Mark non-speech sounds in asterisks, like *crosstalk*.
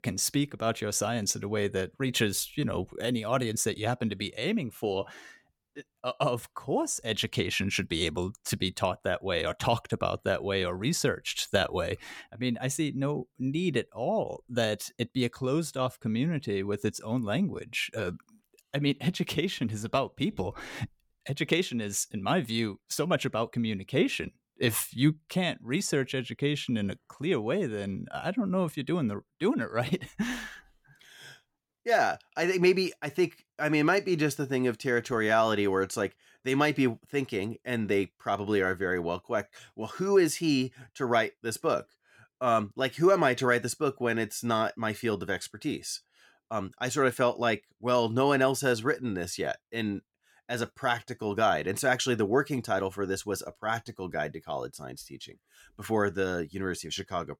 can speak about your science in a way that reaches you know any audience that you happen to be aiming for of course education should be able to be taught that way or talked about that way or researched that way i mean i see no need at all that it be a closed off community with its own language uh, i mean education is about people education is in my view so much about communication if you can't research education in a clear way then i don't know if you're doing the, doing it right *laughs* Yeah, I think maybe I think I mean it might be just a thing of territoriality where it's like they might be thinking and they probably are very well quick. Well, who is he to write this book? Um, like who am I to write this book when it's not my field of expertise? Um, I sort of felt like well, no one else has written this yet in as a practical guide. And so actually the working title for this was A Practical Guide to College Science Teaching before the University of Chicago